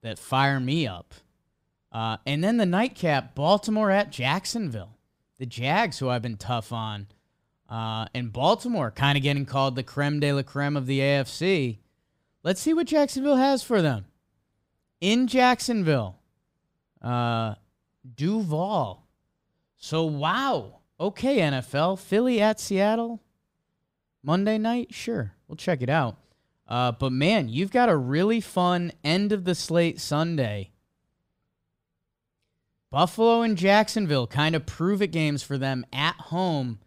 that fire me up uh, and then the nightcap baltimore at jacksonville the jags who i've been tough on uh, And baltimore kind of getting called the creme de la creme of the afc let's see what jacksonville has for them in jacksonville uh, duval so wow, okay, NFL Philly at Seattle, Monday night, sure, we'll check it out. Uh, but man, you've got a really fun end of the slate Sunday. Buffalo and Jacksonville kind of prove it games for them at home